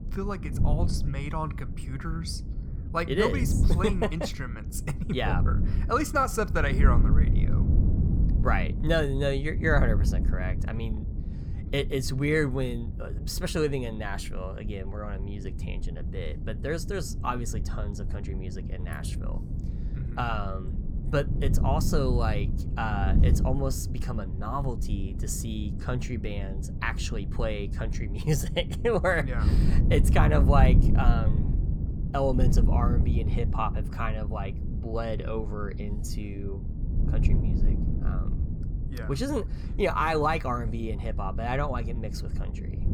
feel like it's all just made on computers. Like it nobody's is. playing instruments. Anymore. Yeah. At least not stuff that I hear on the radio. Right. No, no, you're, you're hundred percent correct. I mean, it, it's weird when, especially living in Nashville, again, we're on a music tangent a bit, but there's, there's obviously tons of country music in Nashville. Mm-hmm. Um, but it's also like uh, it's almost become a novelty to see country bands actually play country music Where yeah. it's kind of like um, elements of R&B and hip hop have kind of like bled over into country music um, yeah which isn't you know I like R&B and hip hop but I don't like it mixed with country